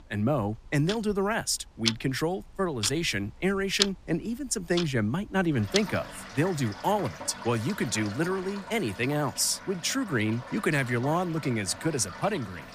and mow, and they'll do the rest: weed control, fertilization, aeration, and even some things you might not even think of. They'll do all of it, while you can do literally anything else. With True Green, you can have your lawn looking as good as a putting green.